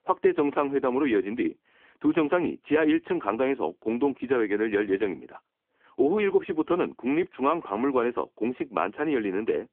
확대 정상회담으로 이어진 뒤두 정상이 지하 1층 강당에서 공동 기자회견을 열 예정입니다. 오후 7시부터는 국립중앙박물관에서 공식 만찬이 열리는데